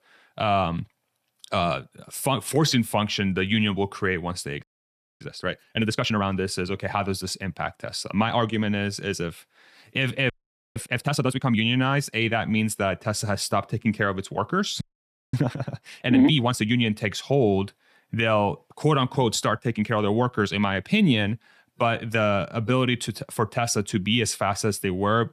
fun- forcing function the union will create once they exist, right? And the discussion around this is, okay, how does this impact Tesla? My argument is, is if if if if Tesla does become unionized, a, that means that Tesla has stopped taking care of its workers, and mm-hmm. then b, once the union takes hold, they'll quote unquote start taking care of their workers. In my opinion. But the ability to t- for Tesla to be as fast as they were uh,